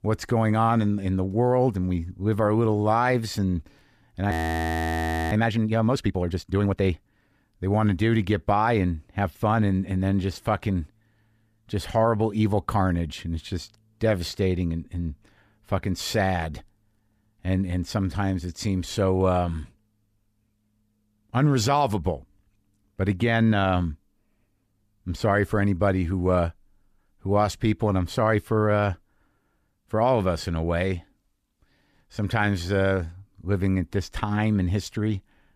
what's going on in in the world, and we live our little lives and. And I imagine, you know, most people are just doing what they they want to do to get by and have fun and, and then just fucking just horrible evil carnage and it's just devastating and, and fucking sad and and sometimes it seems so um unresolvable. But again, um, I'm sorry for anybody who uh who lost people and I'm sorry for uh for all of us in a way. Sometimes uh Living at this time in history,